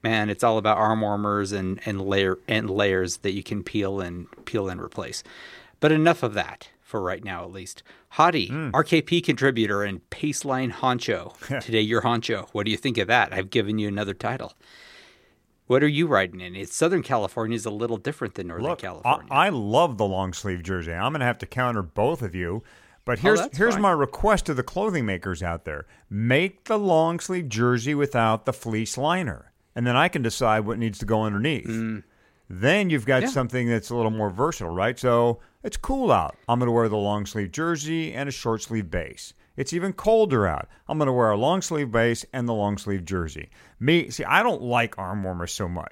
man, it's all about arm warmers and, and layer and layers that you can peel and peel and replace. But enough of that for right now at least. Hottie, mm. RKP contributor and paceline honcho. Today your honcho. What do you think of that? I've given you another title. What are you riding in? It's Southern California is a little different than Northern Look, California. I, I love the long sleeve jersey. I'm going to have to counter both of you. But here's, oh, here's my request to the clothing makers out there make the long sleeve jersey without the fleece liner. And then I can decide what needs to go underneath. Mm. Then you've got yeah. something that's a little more versatile, right? So it's cool out. I'm going to wear the long sleeve jersey and a short sleeve base. It's even colder out. I'm going to wear a long sleeve base and the long sleeve jersey. Me, see, I don't like arm warmers so